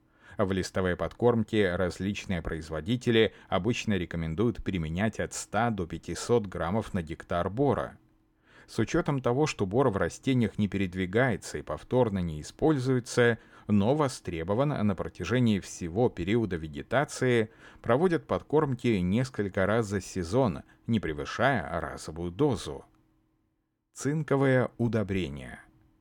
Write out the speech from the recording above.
В листовой подкормке различные производители обычно рекомендуют применять от 100 до 500 граммов на гектар бора с учетом того, что бор в растениях не передвигается и повторно не используется, но востребован на протяжении всего периода вегетации, проводят подкормки несколько раз за сезон, не превышая разовую дозу. Цинковое удобрение